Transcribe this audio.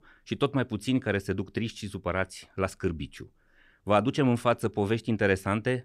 și tot mai puțini care se duc triști și supărați la scârbiciu. Vă aducem în față povești interesante,